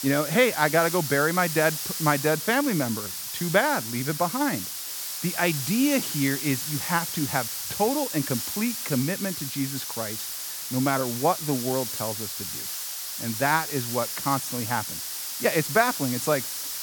you know, hey, I got to go bury my dead, my dead family member. Too bad. Leave it behind. The idea here is you have to have total and complete commitment to Jesus Christ no matter what the world tells us to do. And that is what constantly happens. Yeah, it's baffling. It's like,